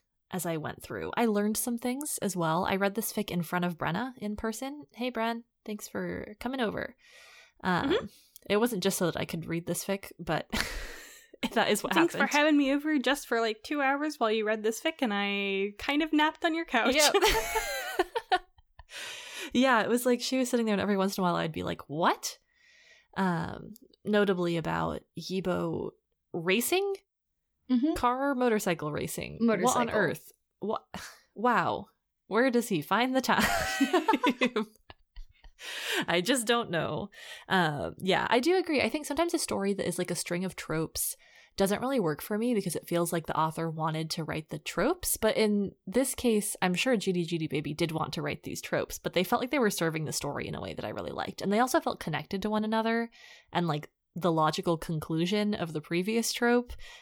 As I went through, I learned some things as well. I read this fic in front of Brenna in person. Hey, Bren, thanks for coming over. Um, mm-hmm. It wasn't just so that I could read this fic, but that is what thanks happened. Thanks for having me over just for like two hours while you read this fic, and I kind of napped on your couch. Yep. yeah, it was like she was sitting there, and every once in a while, I'd be like, "What?" Um, notably about Yibo racing. Mm-hmm. Car, motorcycle racing. Motorcycle. What on earth? What? Wow. Where does he find the time? I just don't know. Uh, yeah, I do agree. I think sometimes a story that is like a string of tropes doesn't really work for me because it feels like the author wanted to write the tropes. But in this case, I'm sure Judy Baby did want to write these tropes, but they felt like they were serving the story in a way that I really liked, and they also felt connected to one another, and like the logical conclusion of the previous trope